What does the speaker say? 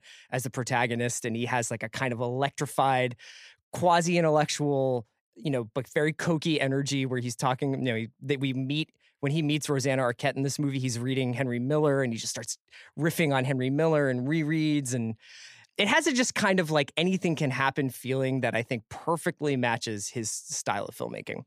as the protagonist and he has like a kind of electrified, quasi-intellectual, you know, but very cokey energy where he's talking, you know, that we meet when he meets Rosanna Arquette in this movie, he's reading Henry Miller and he just starts riffing on Henry Miller and rereads and it has a just kind of like anything can happen feeling that I think perfectly matches his style of filmmaking.